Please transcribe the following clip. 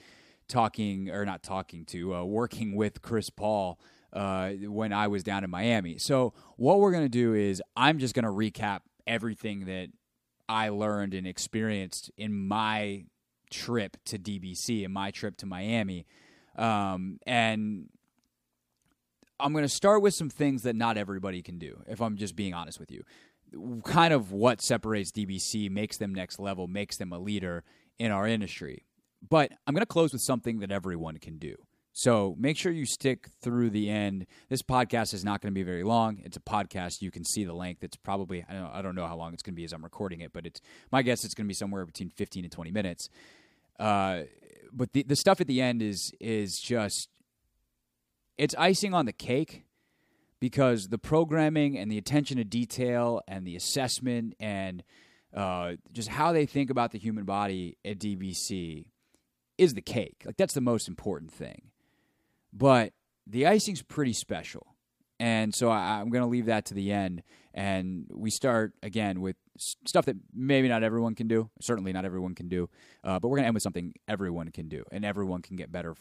talking or not talking to uh, working with Chris Paul uh, when I was down in Miami. So, what we're going to do is I'm just going to recap everything that I learned and experienced in my trip to DBC and my trip to Miami. Um and I'm gonna start with some things that not everybody can do, if I'm just being honest with you. Kind of what separates DBC, makes them next level, makes them a leader in our industry. But I'm gonna close with something that everyone can do. So make sure you stick through the end. This podcast is not gonna be very long. It's a podcast, you can see the length. It's probably I don't know, I don't know how long it's gonna be as I'm recording it, but it's my guess it's gonna be somewhere between fifteen and twenty minutes. Uh but the, the stuff at the end is is just it's icing on the cake because the programming and the attention to detail and the assessment and uh, just how they think about the human body at DBC is the cake. Like that's the most important thing. But the icing's pretty special. And so I, I'm gonna leave that to the end. And we start again with s- stuff that maybe not everyone can do, certainly not everyone can do. Uh, but we're going to end with something everyone can do and everyone can get better